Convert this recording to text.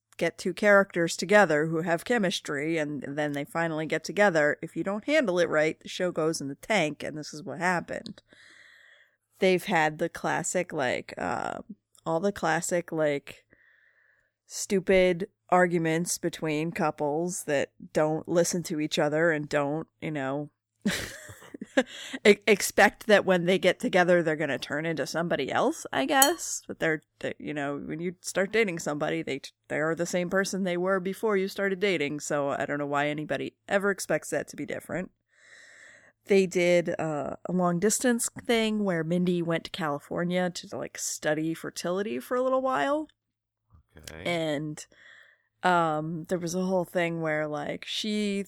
Get two characters together who have chemistry, and then they finally get together. If you don't handle it right, the show goes in the tank, and this is what happened. They've had the classic, like, uh, all the classic, like, stupid arguments between couples that don't listen to each other and don't, you know. expect that when they get together, they're going to turn into somebody else. I guess, but they're, they, you know, when you start dating somebody, they they are the same person they were before you started dating. So I don't know why anybody ever expects that to be different. They did uh, a long distance thing where Mindy went to California to like study fertility for a little while, okay. and. Um, there was a whole thing where like she